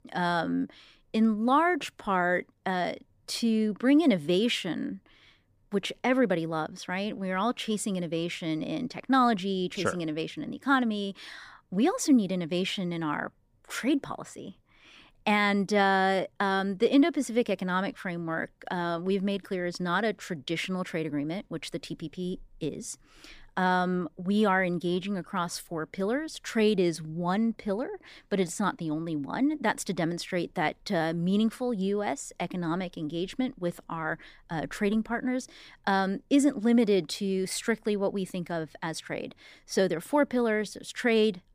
in large part uh, to bring innovation, which everybody loves, right? We're all chasing innovation in technology, chasing sure. innovation in the economy. We also need innovation in our trade policy. And uh, um, the Indo Pacific Economic Framework, uh, we've made clear, is not a traditional trade agreement, which the TPP is. Um, we are engaging across four pillars. trade is one pillar, but it's not the only one. that's to demonstrate that uh, meaningful u.s. economic engagement with our uh, trading partners um, isn't limited to strictly what we think of as trade. so there are four pillars. there's trade,